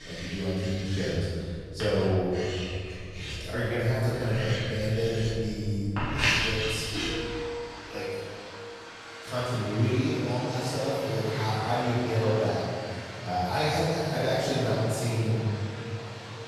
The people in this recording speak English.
like you do on TV shows. So, are you going to have to kind of abandon the? The strict, like, continuity of all that stuff. Like, how, how do you handle that? Uh, I had I've actually not seen